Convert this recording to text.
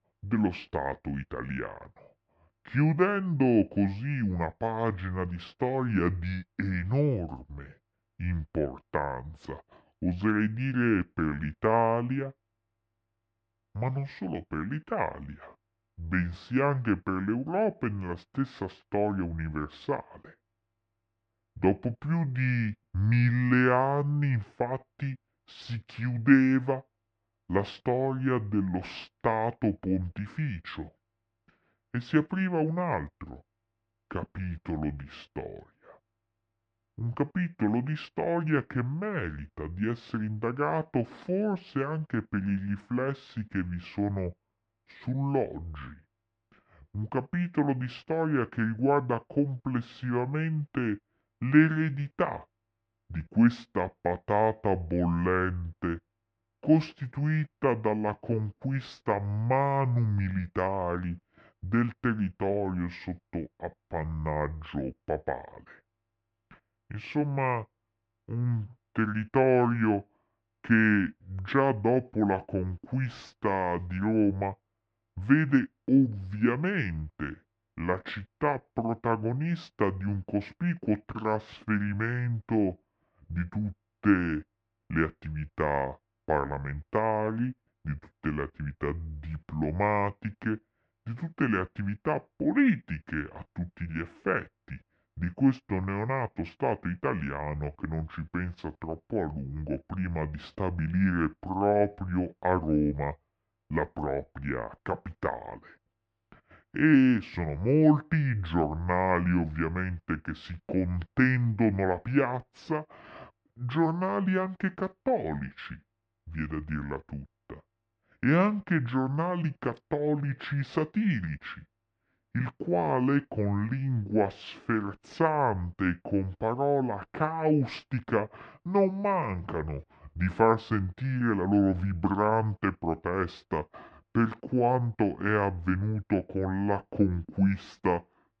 dello Stato italiano, chiudendo così una pagina di storia di enorme Importanza, oserei dire, per l'Italia, ma non solo per l'Italia, bensì anche per l'Europa e nella stessa storia universale. Dopo più di mille anni, infatti, si chiudeva la storia dello Stato Pontificio e si apriva un altro capitolo di storia. Un capitolo di storia che merita di essere indagato, forse anche per i riflessi che vi sono sull'oggi. Un capitolo di storia che riguarda complessivamente l'eredità di questa patata bollente costituita dalla conquista manu militari del territorio sotto appannaggio papale. Insomma, un territorio che già dopo la conquista di Roma vede ovviamente la città protagonista di un cospicuo trasferimento di tutte le attività parlamentari, di tutte le attività diplomatiche di tutte le attività politiche, a tutti gli effetti, di questo neonato Stato italiano che non ci pensa troppo a lungo prima di stabilire proprio a Roma la propria capitale. E sono molti i giornali, ovviamente, che si contendono la piazza, giornali anche cattolici, vi da dirla tutta, e anche giornali cattolici satirici. Il quale con lingua sferzante e con parola caustica non mancano di far sentire la loro vibrante protesta per quanto è avvenuto con la conquista